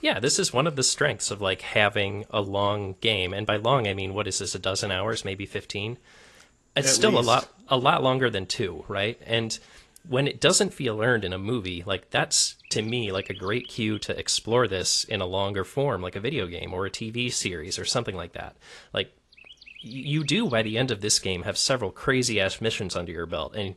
yeah this is one of the strengths of like having a long game and by long i mean what is this a dozen hours maybe 15 it's At still least. a lot a lot longer than two right and when it doesn't feel earned in a movie like that's to me like a great cue to explore this in a longer form like a video game or a tv series or something like that like you do by the end of this game have several crazy ass missions under your belt and